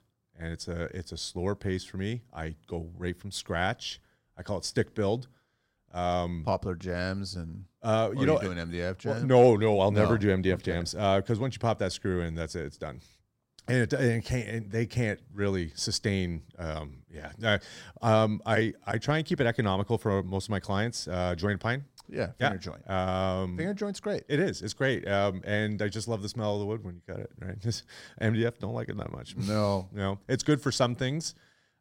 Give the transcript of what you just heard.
and it's a it's a slower pace for me I go right from scratch I call it stick build um, poplar jams and uh, uh, you don't do an MDF jam well, no no I'll no. never do MDF okay. jams because uh, once you pop that screw in that's it it's done and, it, and it can't. And they can't really sustain. Um, yeah, uh, um, I I try and keep it economical for most of my clients. Uh, joint pine. Yeah, yeah. finger joint. Um, finger joint's great. It is. It's great. Um, and I just love the smell of the wood when you cut it. Right. Just, MDF. Don't like it that much. No. you no. Know, it's good for some things,